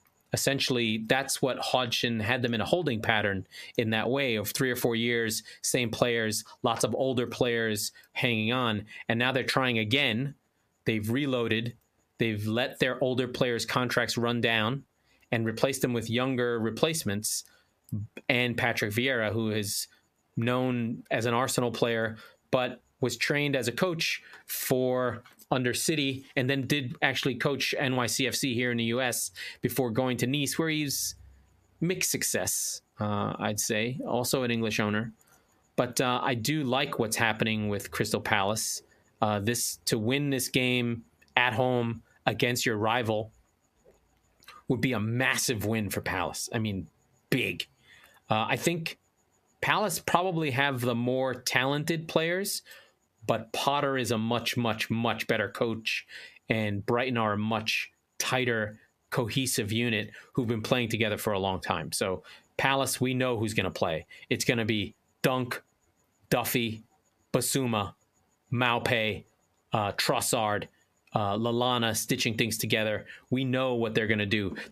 Essentially, that's what Hodgson had them in a holding pattern in that way of three or four years, same players, lots of older players hanging on. And now they're trying again. They've reloaded, they've let their older players' contracts run down and replaced them with younger replacements. And Patrick Vieira, who is known as an Arsenal player, but was trained as a coach for under city and then did actually coach nycfc here in the us before going to nice where he's mixed success uh, i'd say also an english owner but uh, i do like what's happening with crystal palace uh, this to win this game at home against your rival would be a massive win for palace i mean big uh, i think palace probably have the more talented players but Potter is a much, much, much better coach. And Brighton are a much tighter, cohesive unit who've been playing together for a long time. So, Palace, we know who's going to play. It's going to be Dunk, Duffy, Basuma, Maupay, uh, Trossard, uh, Lalana stitching things together. We know what they're going to do.